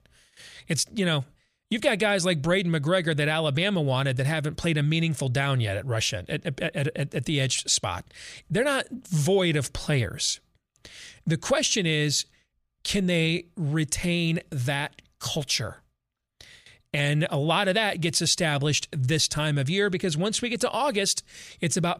It's, you know. You've got guys like Braden McGregor that Alabama wanted that haven't played a meaningful down yet at Russian at, at, at, at the edge spot. They're not void of players. The question is, can they retain that culture? And a lot of that gets established this time of year because once we get to August, it's about